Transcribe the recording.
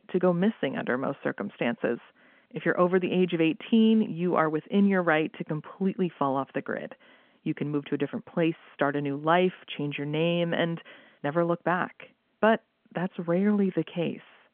to go missing under most circumstances. If you're over the age of 18, you are within your right to completely fall off the grid. You can move to a different place, start a new life, change your name, and Never look back. But that's rarely the case.